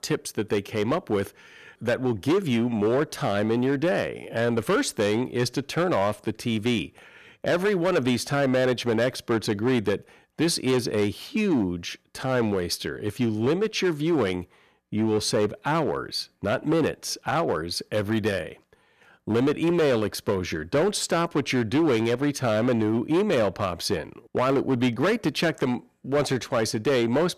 tips that they came up with that will give you more time in your day. And the first thing is to turn off the TV. Every one of these time management experts agreed that this is a huge time waster. If you limit your viewing, you will save hours, not minutes, hours every day. Limit email exposure. Don't stop what you're doing every time a new email pops in. While it would be great to check them once or twice a day, most